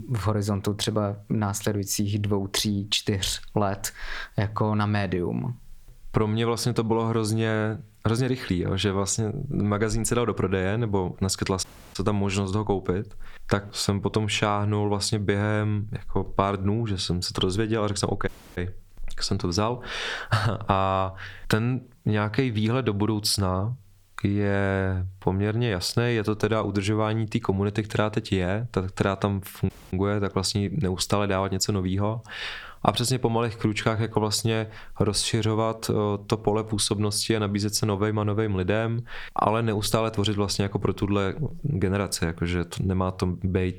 v horizontu třeba následujících dvou, tří, čtyř let jako na médium. Pro mě vlastně to bylo hrozně, hrozně rychlý, jo? že vlastně magazín se dal do prodeje, nebo naskytla se tam možnost ho koupit, tak jsem potom šáhnul vlastně během jako pár dnů, že jsem se to dozvěděl a řekl jsem, OK, jak jsem to vzal. a ten nějaký výhled do budoucna je poměrně jasný. Je to teda udržování té komunity, která teď je, ta, která tam funguje, tak vlastně neustále dávat něco nového. A přesně po malých kručkách jako vlastně rozšiřovat to pole působnosti a nabízet se novým a novým lidem, ale neustále tvořit vlastně jako pro tuhle generaci, jakože to nemá to